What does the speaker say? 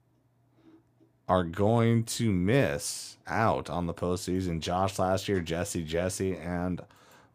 are going to miss out on the postseason. Josh last year, Jesse, Jesse, and